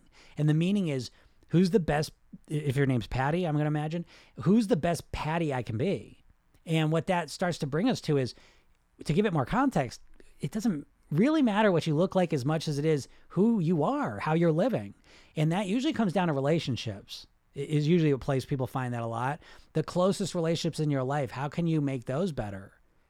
And the meaning is who's the best, if your name's Patty, I'm gonna imagine, who's the best Patty I can be? And what that starts to bring us to is, to give it more context, it doesn't really matter what you look like as much as it is who you are, how you're living, and that usually comes down to relationships. Is usually a place people find that a lot. The closest relationships in your life. How can you make those better?